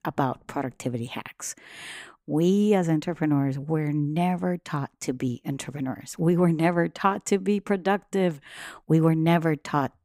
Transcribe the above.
about productivity hacks. We as entrepreneurs were never taught to be entrepreneurs. We were never taught to be productive. We were never taught